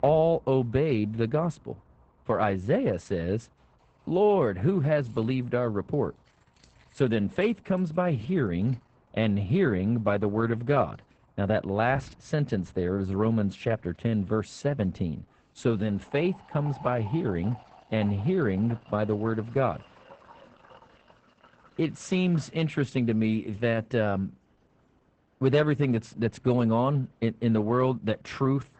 all obeyed the gospel, for Isaiah says, "Lord, who has believed our report?" So then, faith comes by hearing, and hearing by the word of God. Now, that last sentence there is Romans chapter ten, verse seventeen. So then, faith comes by hearing, and hearing by the word of God. It seems interesting to me that um, with everything that's that's going on in, in the world, that truth